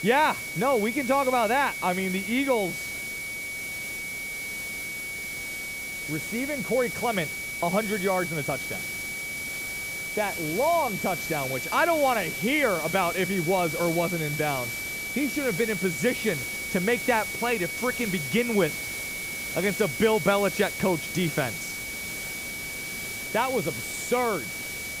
yeah, no, we can talk about that. I mean, the Eagles receiving Corey Clement 100 yards and a touchdown. That long touchdown, which I don't want to hear about if he was or wasn't in bounds. He should have been in position to make that play to freaking begin with against a Bill Belichick coach defense. That was absurd.